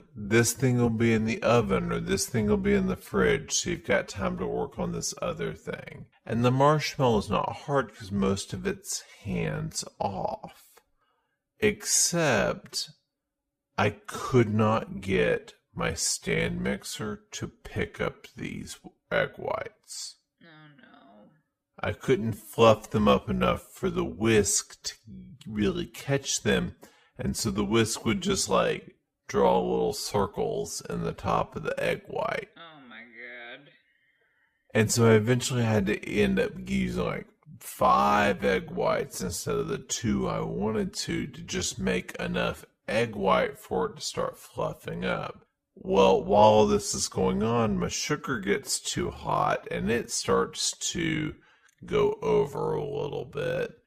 this thing will be in the oven or this thing will be in the fridge, so you've got time to work on this other thing. And the marshmallow is not hard cuz most of it's hands off. Except I could not get my stand mixer to pick up these egg whites. Oh, no. I couldn't fluff them up enough for the whisk to really catch them, and so the whisk would just like draw little circles in the top of the egg white. Oh. And so I eventually had to end up using like five egg whites instead of the two I wanted to, to just make enough egg white for it to start fluffing up. Well, while this is going on, my sugar gets too hot and it starts to go over a little bit.